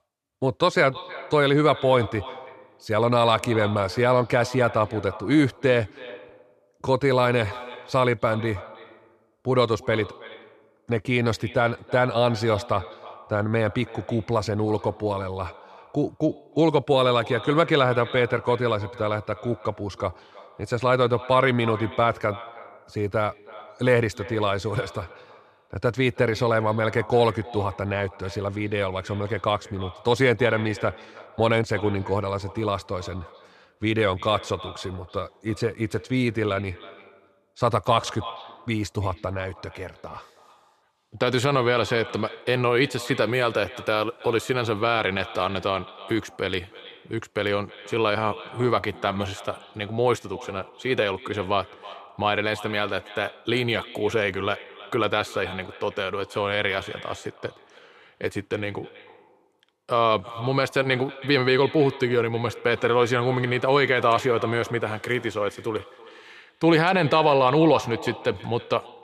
mutta tosiaan Toi oli hyvä pointti. Siellä on alakivemmää, siellä on käsiä taputettu yhteen. Kotilainen, salibändi, pudotuspelit, ne kiinnosti tämän, tämän ansiosta tämän meidän pikkukuplasen ulkopuolella. Ku, ku, ulkopuolellakin, ja kyllä mäkin lähetän, Peter Kotilainen, pitää lähettää kukkapuska. Itse asiassa laitoin pari minuutin pätkän siitä lehdistötilaisuudesta. Tätä Twitterissä olemaan melkein 30 000 näyttöä sillä videolla, vaikka se on melkein kaksi minuuttia. Tosiaan en tiedä, mistä monen sekunnin kohdalla se tilastoi sen videon katsotuksi, mutta itse, itse 125 000 näyttökertaa. Täytyy sanoa vielä se, että mä en ole itse sitä mieltä, että tämä olisi sinänsä väärin, että annetaan yksi peli. Yksi peli on sillä ihan hyväkin tämmöisestä niin muistutuksena. Siitä ei ollut kyse, vaan mä sitä mieltä, että tämä linjakkuus ei kyllä kyllä tässä ihan niinku toteudu, että se on eri asia taas sitten. Että, et sitten niin kuin, uh, mun mielestä niinku viime viikolla puhuttiin jo, niin mun mielestä Peter oli siinä niitä oikeita asioita myös, mitä hän kritisoi, että se tuli, tuli, hänen tavallaan ulos nyt sitten, mutta